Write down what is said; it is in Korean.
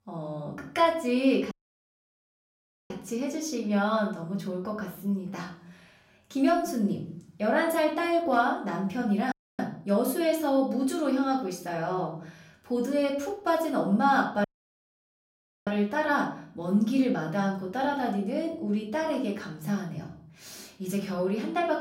어, 끝까지 같이 해주시면 너무 좋을 것 같습니다. 김영수님, 11살 딸과 남편이랑 여수에서 무주로 향하고 있어요. 보드에 푹 빠진 엄마 아빠를 따라 먼 길을 마다 않고 따라다니는 우리 딸에게 감사하네요. 이제 겨울이 한